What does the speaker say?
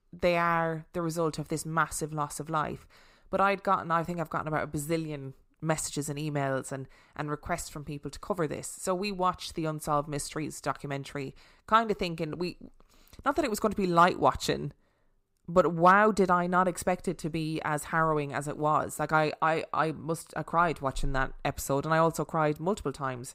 they are the result of this massive loss of life. But I'd gotten I think I've gotten about a bazillion messages and emails and, and requests from people to cover this. So we watched the Unsolved Mysteries documentary, kinda of thinking we not that it was going to be light watching but wow did i not expect it to be as harrowing as it was like I, I i must i cried watching that episode and i also cried multiple times